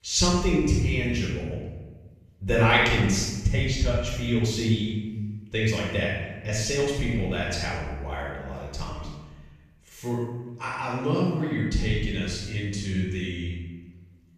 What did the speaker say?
something tangible that I can taste, touch, feel, see, things like that. As salespeople, that's how we're wired a lot of times for. I love where you're taking us into the